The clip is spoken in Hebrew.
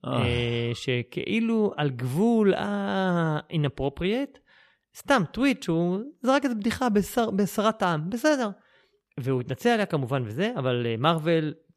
שכאילו על גבול ה-ineappropriate, סתם טוויט שהוא זרק איזה בדיחה בסרת העם, בסדר. והוא התנצל עליה כמובן וזה, אבל מארוול,